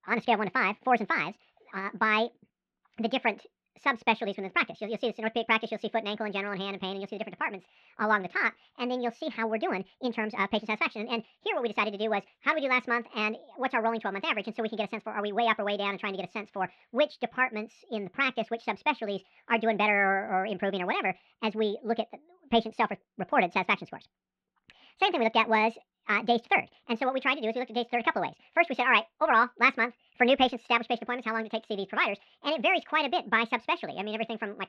on a scale of one to five, fours and fives, uh, by the different subspecialties within the practice. You'll, you'll see this in orthopedic practice, you'll see foot and ankle in general, and hand and pain, and you'll see the different departments along the top. And then you'll see how we're doing in terms of patient satisfaction. And, and here, what we decided to do was how do we do last month, and what's our rolling 12 month average? And so we can get a sense for are we way up or way down, and trying to get a sense for. Which departments in the practice, which subspecialties are doing better or, or improving or whatever, as we look at the patients' self reported satisfaction scores. Second thing we looked at was uh, days to third. And so, what we tried to do is we looked at days to third a couple of ways. First, we said, All right, overall, last month, for new patients, established patient appointments, how long did it take to see these providers? And it varies quite a bit by subspecialty. I mean, everything from